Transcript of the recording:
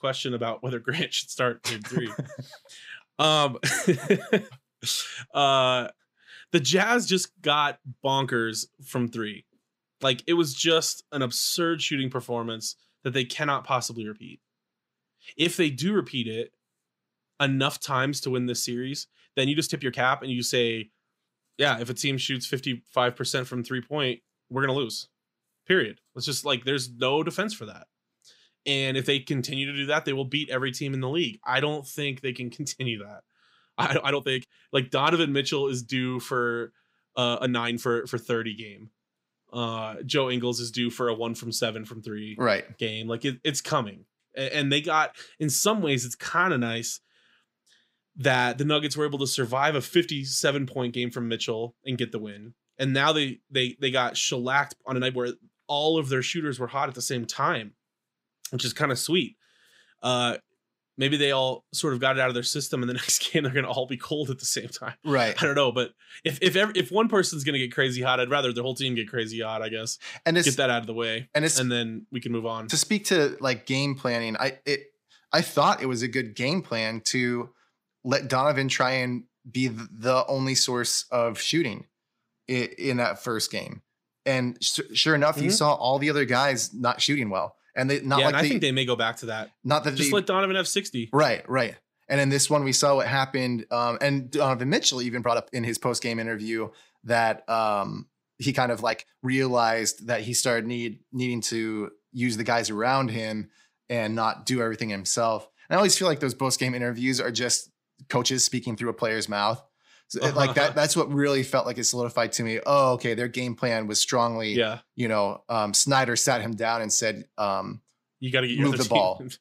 about whether Grant should start in three. um, uh, the Jazz just got bonkers from three. Like it was just an absurd shooting performance that they cannot possibly repeat. If they do repeat it enough times to win this series, then you just tip your cap and you say, yeah, if a team shoots 55% from three point, we're going to lose period it's just like there's no defense for that and if they continue to do that they will beat every team in the league i don't think they can continue that i, I, don't, I don't think like donovan mitchell is due for uh, a nine for for 30 game uh, joe ingles is due for a one from seven from three right. game like it, it's coming and they got in some ways it's kind of nice that the nuggets were able to survive a 57 point game from mitchell and get the win and now they, they they got shellacked on a night where all of their shooters were hot at the same time which is kind of sweet uh, maybe they all sort of got it out of their system and the next game they're going to all be cold at the same time right i don't know but if if, every, if one person's going to get crazy hot i'd rather the whole team get crazy hot i guess and get that out of the way and, it's, and then we can move on to speak to like game planning I, it, I thought it was a good game plan to let donovan try and be the only source of shooting in that first game and sure enough mm-hmm. you saw all the other guys not shooting well and they not yeah, like and they, i think they may go back to that not that just like donovan f60 right right and in this one we saw what happened um and donovan mitchell even brought up in his post-game interview that um he kind of like realized that he started need needing to use the guys around him and not do everything himself and i always feel like those post-game interviews are just coaches speaking through a player's mouth uh-huh. Like that, that's what really felt like it solidified to me. Oh, okay. Their game plan was strongly, yeah. You know, um, Snyder sat him down and said, um, you got to get your move the team, ball.